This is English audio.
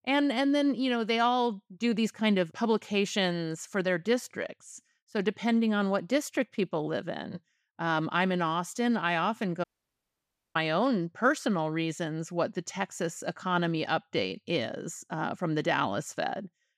and and then you know they all do these kind of publications for their districts so depending on what district people live in um, I'm in Austin. I often go my own personal reasons, what the Texas economy update is uh, from the Dallas Fed,